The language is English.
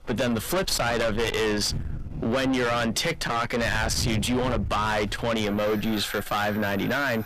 But then the flip side of it is when you're on TikTok and it asks you, Do you want to buy 20 emojis for